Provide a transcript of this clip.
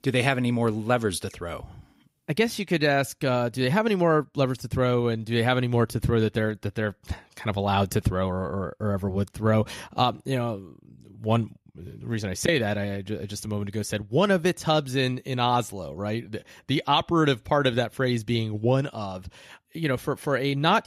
Do they have any more levers to throw? I guess you could ask: uh, Do they have any more levers to throw? And do they have any more to throw that they're that they're kind of allowed to throw or, or, or ever would throw? Um, you know, one reason I say that I, I just a moment ago said one of its hubs in in Oslo, right? The, the operative part of that phrase being one of you know for for a not